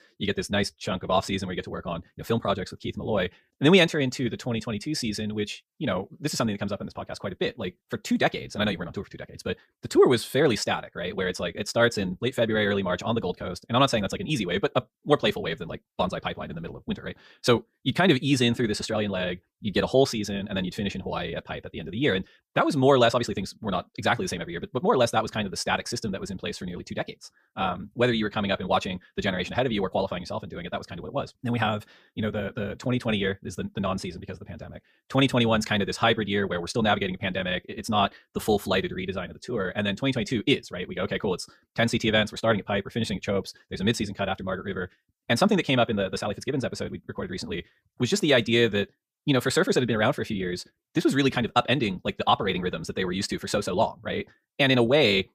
You get this nice chunk of off season where you get to work on you know film projects with Keith Malloy, and then we enter into the 2022 season, which you know this is something that comes up in this podcast quite a bit. Like for two decades, and I know you weren't on tour for two decades, but the tour was fairly static right where it's like it starts in late february early march on the gold coast and i'm not saying that's like an easy way but a more playful wave than like bonsai pipeline in the middle of winter right so you'd kind of ease in through this australian leg you'd get a whole season and then you'd finish in hawaii at pipe at the end of the year and that was more or less obviously things were not exactly the same every year but, but more or less that was kind of the static system that was in place for nearly two decades um, Whether you were coming up and watching the generation ahead of you, or qualifying yourself and doing it, that was kind of what it was. Then we have, you know, the the 2020 year is the the non season because of the pandemic. 2021 is kind of this hybrid year where we're still navigating a pandemic. It, it's not the full flighted redesign of the tour, and then 2022 is right. We go okay, cool. It's 10 CT events. We're starting at Pipe. We're finishing at Chopes. There's a mid season cut after Margaret River. And something that came up in the, the Sally Fitzgibbons episode we recorded recently was just the idea that, you know, for surfers that had been around for a few years, this was really kind of upending like the operating rhythms that they were used to for so, so long, right? And in a way,